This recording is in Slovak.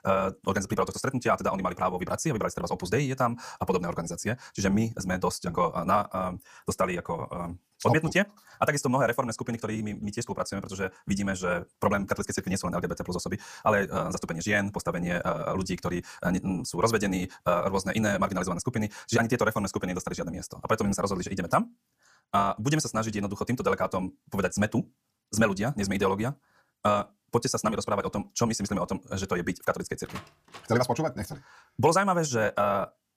uh, organiz- prípravu tohto stretnutia a teda oni mali právo vybrať si a vybrali si treba z Opus Dei je tam a podobné organizácie. Čiže my sme dosť ako, uh, na, uh, dostali ako uh, odmietnutie. Stopku. A takisto mnohé reformné skupiny, ktorými my, my tiež spolupracujeme, pretože vidíme, že Problém katolíckej cirkvi nie sú len LGBT plus osoby, ale zastúpenie žien, postavenie ľudí, ktorí sú rozvedení, rôzne iné marginalizované skupiny. Čiže ani tieto reformné skupiny nedostali žiadne miesto. A preto my sme sa rozhodli, že ideme tam a budeme sa snažiť jednoducho týmto delegátom povedať, sme tu, sme ľudia, nie sme ideológia poďte sa s nami rozprávať o tom, čo my si myslíme o tom, že to je byť v katolíckej cirkvi. Chceli vás počúvať? Nechceli? Bolo zaujímavé, že